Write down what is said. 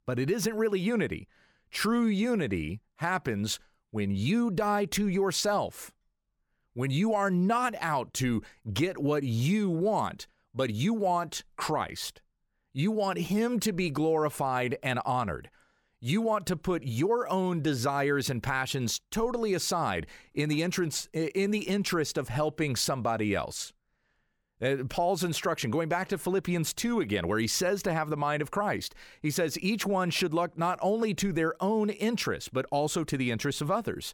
but it isn't really unity. True unity happens when you die to yourself. When you are not out to get what you want, but you want Christ, you want Him to be glorified and honored. You want to put your own desires and passions totally aside in the interest in the interest of helping somebody else. Paul's instruction, going back to Philippians two again, where he says to have the mind of Christ. He says each one should look not only to their own interests but also to the interests of others.